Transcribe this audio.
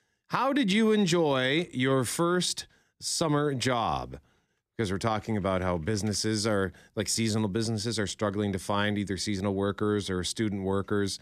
How did you enjoy your first summer job? Because we're talking about how businesses are, like seasonal businesses are struggling to find either seasonal workers or student workers.